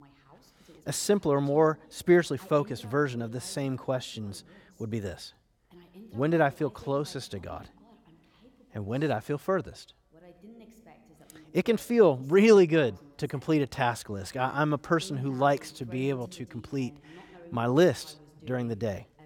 A simpler, more spiritually focused version of the same questions would be this When did I feel closest to God? And when did I feel furthest? it can feel really good to complete a task list. I, i'm a person who likes to be able to complete my list during the day.